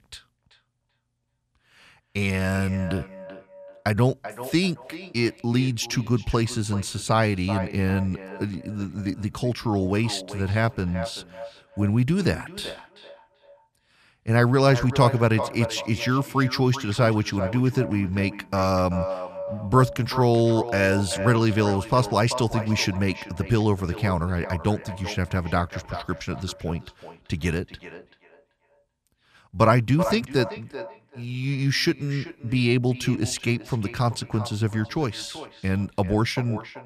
and i don't think it leads to good places in society and, and the, the cultural waste that happens when we do that. and i realize we talk about it, it's, it's your free choice to decide what you want to do with it. we make um, birth control as readily available as possible. i still think we should make the pill over the counter. i, I don't think you should have to have a doctor's prescription at this point to get it. But I do think that you shouldn't be able to escape from the consequences of your choice. And abortion